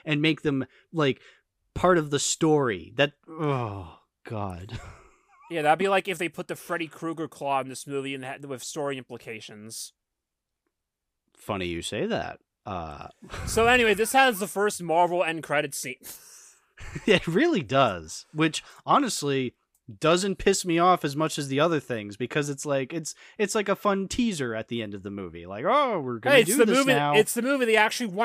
and make them like part of the story that oh god Yeah, that'd be like if they put the Freddy Krueger claw in this movie in with story implications. Funny you say that. Uh... So anyway, this has the first Marvel end credit scene. it really does, which honestly doesn't piss me off as much as the other things because it's like it's it's like a fun teaser at the end of the movie. Like, oh, we're gonna hey, it's do the this movie, now. It's the movie they actually